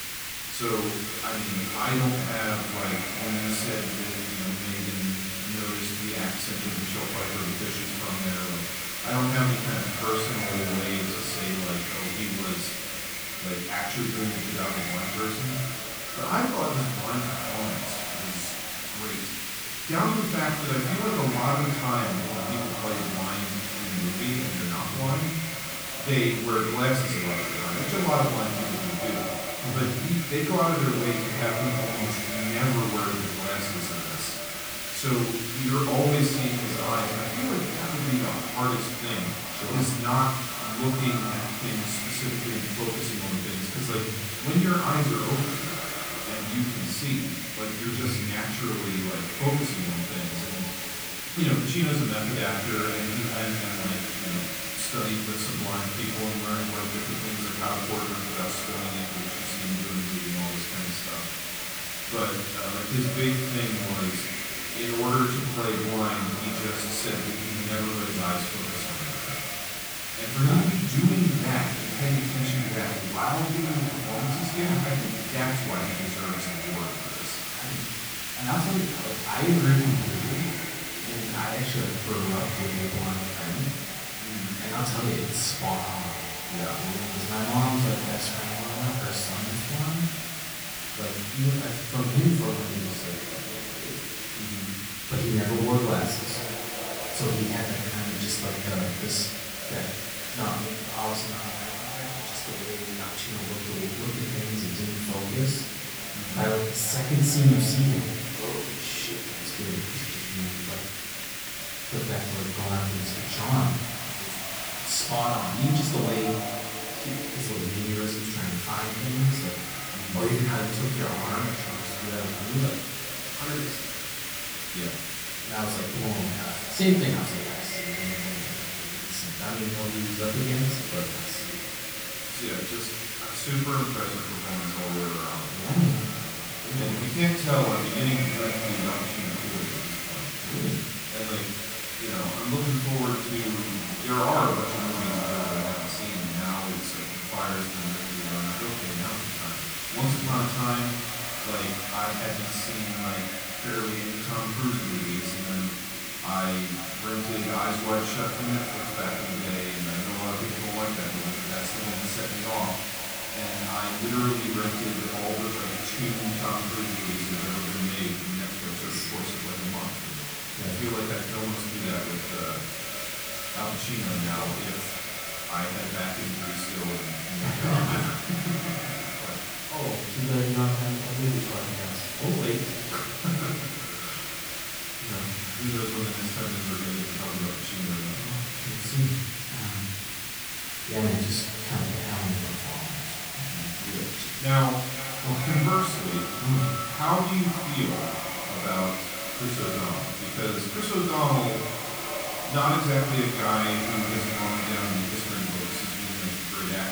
so i mean i don't have like when you said that you know megan noticed the accent of michelle pfeiffer because she's from there like i don't have any kind of personal way to say like oh he was like actually doing a good job as a blind person but i thought his blind performance was great down to the fact that i feel like a lot of the time when people play blind in a movie and they're not mm-hmm. blind they wear glasses a lot of the time which a lot of blind people do do mm-hmm. but he they go out of their way to have him almost never wear the glasses in this so you're always seeing his eyes and i feel like that would be the hardest thing sure. is not looking at things specifically and focusing on things cuz mm-hmm. like when your eyes are open and you can see like, you're mm-hmm. just naturally, like, focusing on things. And, you know, Pacino's a method actor, and he went and, like, you know, studied with some blind people and learned, like, different things, like how to pour a drink without spilling it, which you see him do in the movie and all this kind of stuff. But, uh, like, his big thing was in order to play blind, he just said that he never let his eyes focus on anything. And for him uh, to be doing that and paying attention to that while giving the performance he's giving, yeah. I think that's why he deserves an award for this. I mean, and I'll tell you, like, I agree completely. And I actually, like, grew up with a blind friend. Mm-hmm. And I'll tell you, it's spot on. Yeah. It really is. My mom's, like, best friend growing up, her son was blind. Like, even uh, from him from when he was, like, a little kid. Mm-hmm. But he never wore glasses. So he had that kind of, just like, the, the, st- that, not make obviously not make eye contact, but just the way Al Pacino looked looked at things and didn't focus. Mm-hmm. By like the second scene you see him, I was like, "Holy oh, shit, that's good!" Because it just remembered, like, click back to like growing up with this kid, Sean. Like, was spot on. Even just the way he his little mannerisms, trying to find things, like, mm-hmm. or even how he took your arm because Sean used to do that with me, like, hundred percent. Yeah. And I was like blown away. I was same thing. I was like, I see him winning. Like that makes sense. I don't even know who he was up against, but I see why. Yeah, just a super impressive performance all the way around. Yeah, man. It really. And was. if you can't tell, I'm beginning to drink the Al Pacino Kool Aid at this point. Mm. and like, you know, I'm looking forward to. There are a bunch of movies of his that I haven't seen, and now it's like the fire has been lit in me. Where I'm like, okay, now's the time. Once upon yeah. a time. Like, I hadn't seen like barely any Tom Cruise movies. And then I rented Eyes Wide Shut from Netflix back in the day. And I know a lot of people don't like that movie, but that's the mm-hmm. one that set me off. And I literally rented all but like two Tom Cruise movies that have ever been made from Netflix nice. over the course of like a month. And yeah. I feel like I could almost do that with uh, Al Pacino now yeah. if I had a back injury still and no job. but. Oh, too bad you don't have a movie podcast. Oh, wait. Who knows when the next time is we're going to get to talk about Pacino? Though we'll we'll see. Um, Yeah, man, just compelling performance. Mm -hmm. Really. Now, conversely, Mm. how do you feel about Chris O'Donnell? Because Chris O'Donnell, not exactly a guy who has gone down in the history books as being like a great